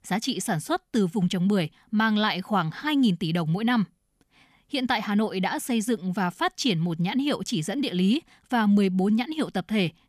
giá trị sản xuất từ vùng trồng bưởi mang lại khoảng 2.000 tỷ đồng mỗi năm. Hiện tại Hà Nội đã xây dựng và phát triển một nhãn hiệu chỉ dẫn địa lý và 14 nhãn hiệu tập thể